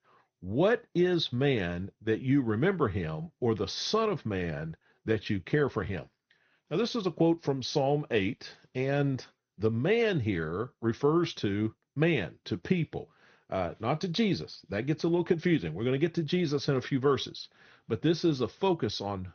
What is man that you remember him, or the son of man that you care for him? Now, this is a quote from Psalm 8, and the man here refers to man, to people, uh, not to Jesus. That gets a little confusing. We're going to get to Jesus in a few verses, but this is a focus on